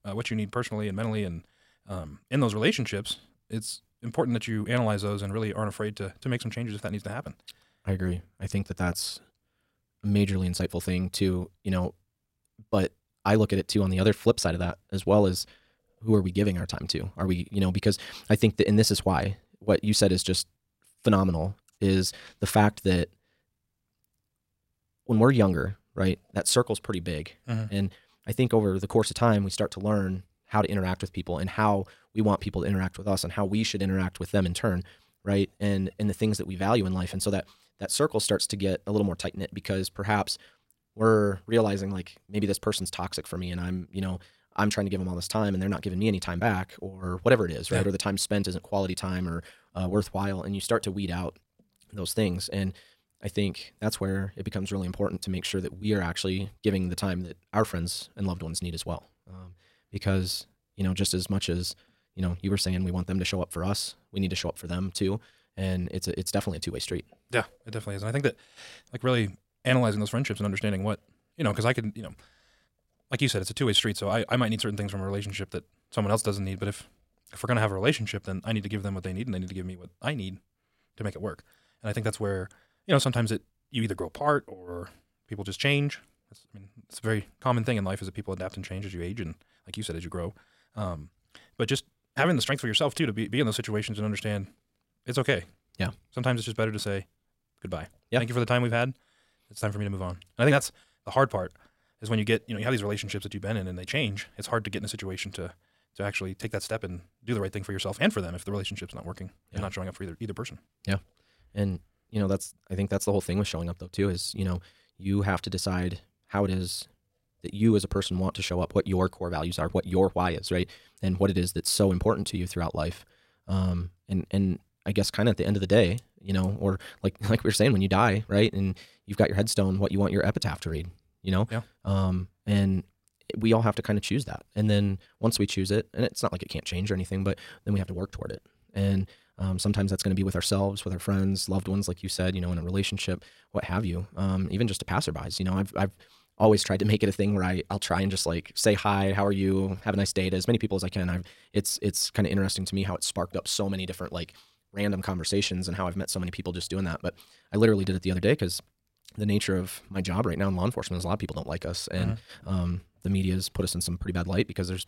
what you need personally and mentally, and um, in those relationships, it's important that you analyze those and really aren't afraid to to make some changes if that needs to happen. I agree. I think that that's a majorly insightful thing to you know, but I look at it too on the other flip side of that as well as who are we giving our time to are we you know because i think that and this is why what you said is just phenomenal is the fact that when we're younger right that circle's pretty big uh-huh. and i think over the course of time we start to learn how to interact with people and how we want people to interact with us and how we should interact with them in turn Right and and the things that we value in life and so that that circle starts to get a little more tight knit because perhaps we're realizing like maybe this person's toxic for me and I'm you know I'm trying to give them all this time and they're not giving me any time back or whatever it is right yeah. or the time spent isn't quality time or uh, worthwhile and you start to weed out those things and. I think that's where it becomes really important to make sure that we are actually giving the time that our friends and loved ones need as well, um, because you know just as much as you know you were saying we want them to show up for us, we need to show up for them too, and it's a it's definitely a two-way street. Yeah, it definitely is, and I think that like really analyzing those friendships and understanding what you know because I could you know. Like you said, it's a two-way street. So I, I might need certain things from a relationship that someone else doesn't need. But if if we're gonna have a relationship, then I need to give them what they need, and they need to give me what I need to make it work. And I think that's where you know sometimes it you either grow apart or people just change. That's, I mean, it's a very common thing in life is that people adapt and change as you age and like you said, as you grow. Um, but just having the strength for yourself too to be be in those situations and understand it's okay. Yeah. Sometimes it's just better to say goodbye. Yeah. Thank you for the time we've had. It's time for me to move on. And I think that's the hard part is when you get, you know, you have these relationships that you've been in and they change. It's hard to get in a situation to to actually take that step and do the right thing for yourself and for them if the relationship's not working yeah. and not showing up for either either person. Yeah. And you know that's i think that's the whole thing with showing up though too is you know you have to decide how it is that you as a person want to show up what your core values are what your why is right and what it is that's so important to you throughout life um, and and i guess kind of at the end of the day you know or like like we we're saying when you die right and you've got your headstone what you want your epitaph to read you know yeah um and we all have to kind of choose that, and then once we choose it, and it's not like it can't change or anything, but then we have to work toward it. And um, sometimes that's going to be with ourselves, with our friends, loved ones, like you said, you know, in a relationship, what have you. Um, even just to passerby's, you know, I've I've always tried to make it a thing where I I'll try and just like say hi, how are you, have a nice day to as many people as I can. I've it's it's kind of interesting to me how it sparked up so many different like random conversations and how I've met so many people just doing that. But I literally did it the other day because the nature of my job right now in law enforcement is a lot of people don't like us, and uh-huh. um, the media's put us in some pretty bad light because there's